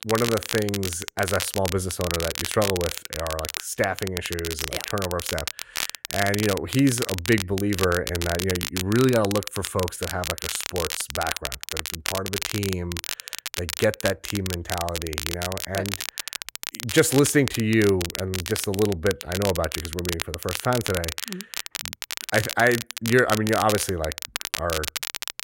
one of the things as a small business owner that you struggle with are like staffing issues and like yep. turnover of staff and you know he's a big believer in that you know you really got to look for folks that have like a sports background that have been part of a team they get that team mentality, you know. And right. just listening to you, and just a little bit, I know about you because we're meeting for the first time today. Mm-hmm. I, I, you're, I mean, you obviously like are